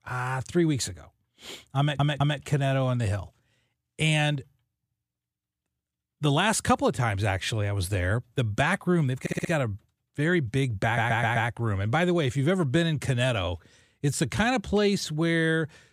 uh, three weeks ago, I'm at Canetto on the Hill, and the last couple of times actually I was there, the back room they've got a very big back room, and by the way, if you've ever been in Canetto, it's the kind of place where